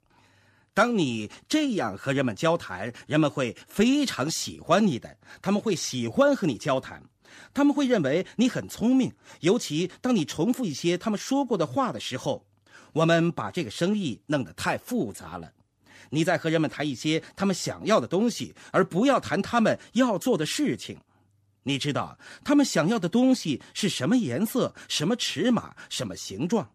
！当你这样和人们交谈，人们会非常喜欢你的，他们会喜欢和你交谈。他们会认为你很聪明，尤其当你重复一些他们说过的话的时候。我们把这个生意弄得太复杂了。你在和人们谈一些他们想要的东西，而不要谈他们要做的事情。你知道他们想要的东西是什么颜色、什么尺码、什么形状